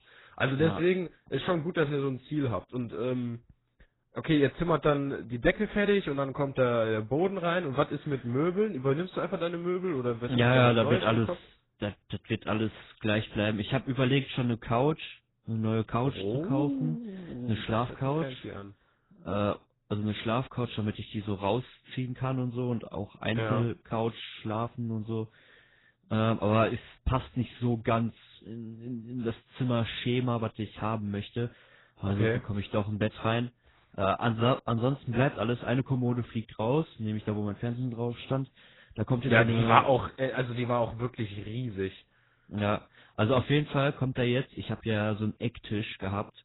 oder so. Also, ja. deswegen ist schon gut, dass ihr so ein Ziel habt und ähm, okay, ihr zimmert dann die Decke fertig und dann kommt da der Boden rein und was ist mit Möbeln? Übernimmst du einfach deine Möbel oder wird Ja, ja, da ja, ja, das wird gekauft? alles das, das wird alles gleich bleiben. Ich habe überlegt, schon eine Couch, eine neue Couch oh. zu kaufen, eine oh. Schlafcouch. Das sich an. äh also eine Schlafcouch, damit ich die so rausziehen kann und so und auch Einzelcouch, schlafen und so, ähm, aber es passt nicht so ganz in, in, in das Zimmerschema, was ich haben möchte. Also okay. bekomme ich doch ein Bett rein. Äh, ansa- ansonsten bleibt alles. Eine Kommode fliegt raus, nämlich da, wo mein Fernseher drauf stand. Da kommt jetzt ja, so eine... die war auch, also die war auch wirklich riesig. Ja, also auf jeden Fall kommt da jetzt. Ich habe ja so einen Ecktisch gehabt.